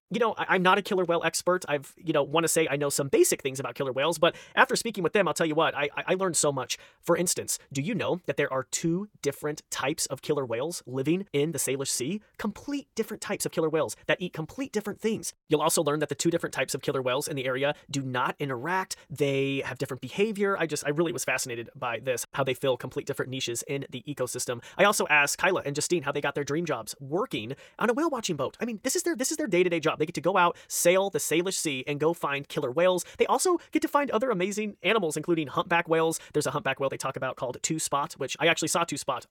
You know, I, I'm not a killer whale expert. I've, you know, want to say I know some basic things about killer whales, but after speaking with them, I'll tell you what, I, I, I learned so much. For instance, do you know that there are two different types of killer whales living in the Salish Sea? Complete different types of killer whales that eat complete different things. You'll also learn that the two different types of killer whales in the area do not interact. They have different behavior. I just I really was fascinated by this, how they fill complete different niches in the ecosystem. I also asked Kyla and Justine how they got their dream jobs working on a whale watching boat. I mean, this is their this is their day-to-day job. They get to go out, sail the Salish Sea, and go find killer whales. They also get to find other amazing animals and Including humpback whales. There's a humpback whale they talk about called Two Spot, which I actually saw Two Spot